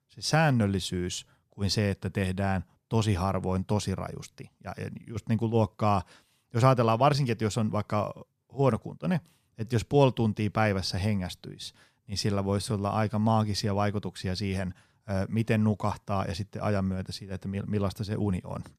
se säännöllisyys kuin se, että tehdään tosi harvoin, tosi rajusti. Ja just niin kuin luokkaa, jos ajatellaan varsinkin, että jos on vaikka huonokuntainen, että jos puoli tuntia päivässä hengästyisi, niin sillä voisi olla aika maagisia vaikutuksia siihen, miten nukahtaa ja sitten ajan myötä siitä, että millaista se uni on.